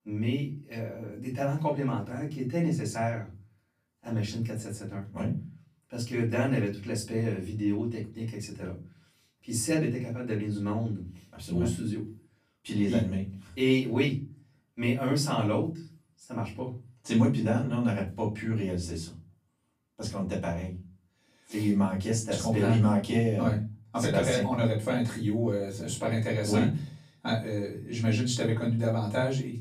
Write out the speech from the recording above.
mais euh, des talents complémentaires qui étaient nécessaires à ma chaîne 4771. Oui. Parce que Dan avait tout l'aspect vidéo, technique, etc. Puis Seb était capable d'amener du monde au studio. Puis les et, animer. Et oui. Mais un sans l'autre, ça marche pas. c'est Moi et Dan, là, on n'aurait pas pu réaliser ça parce qu'on était pareil. T'sais, il manquait, c'était il manquait... Ouais. En fait, on aurait pu faire un trio euh, super intéressant. Ouais. Euh, euh, j'imagine que je t'avais connu davantage